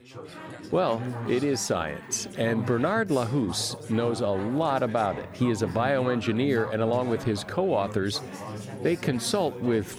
Well, it is science, and Bernard Lahousse knows a lot about it. He is a bioengineer and along with his co-authors they consult with